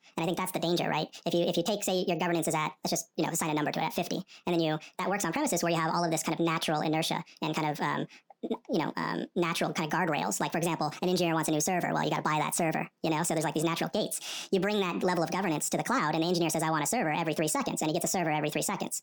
And I think that's the danger, right? If you, if you take, say, your governance is at, let's just, you know, assign a number to it at 50, and then you, that works on premises where you have all of this kind of natural inertia and kind of, um, you know um, natural kind of guardrails like for example an engineer wants a new server well you got to buy that server you know so there's like these natural gates you bring that level of governance to the cloud and the engineer says i want a server every three seconds and he gets a server every three seconds